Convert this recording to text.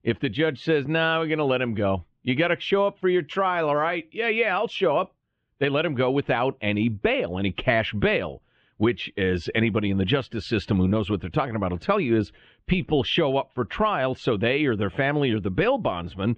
if the judge says, no, nah, we're going to let him go, you got to show up for your trial, all right? Yeah, yeah, I'll show up. They let him go without any bail, any cash bail, which, as anybody in the justice system who knows what they're talking about will tell you, is people show up for trial so they or their family or the bail bondsman